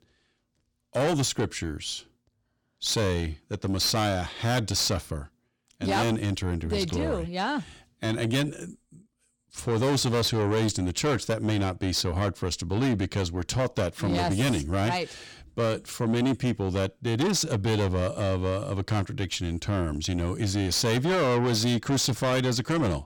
all the scriptures say that the Messiah had to suffer and yep, then enter into his they glory. Do, yeah, and again, for those of us who are raised in the church, that may not be so hard for us to believe because we're taught that from yes, the beginning, right? right but for many people that it is a bit of a, of a of a contradiction in terms you know is he a savior or was he crucified as a criminal